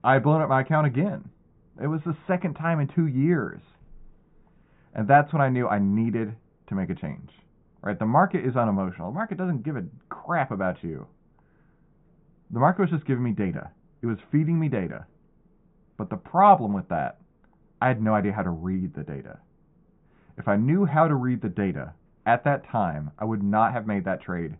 I had blown up my account again. It was the second time in two years. And that's when I knew I needed to make a change, right? The market is unemotional. The market doesn't give a crap about you. The market was just giving me data, it was feeding me data. But the problem with that, I had no idea how to read the data. If I knew how to read the data, at that time i would not have made that trade